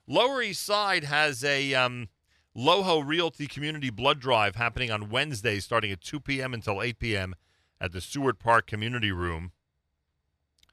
Lower East Side has a um, LoHo Realty Community Blood Drive happening on Wednesday, starting at 2 p.m. until 8 p.m. at the Seward Park Community Room